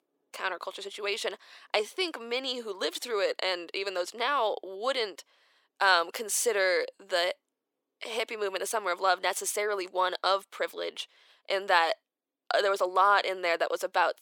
counterculture situation. I think many who lived through it, and even those now, wouldn't um, consider the. Hippie movement, a summer of love, necessarily one of privilege, in that there was a lot in there that was about